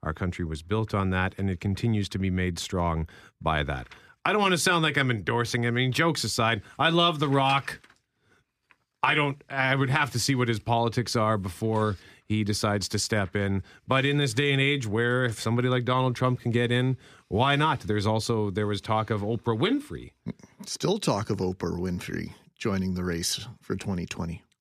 Our country was built on that and it continues to be made strong by that. I don't want to sound like I'm endorsing it. I mean jokes aside. I love the rock. I don't I would have to see what his politics are before he decides to step in. But in this day and age where if somebody like Donald Trump can get in, why not? there's also there was talk of Oprah Winfrey still talk of Oprah Winfrey joining the race for 2020.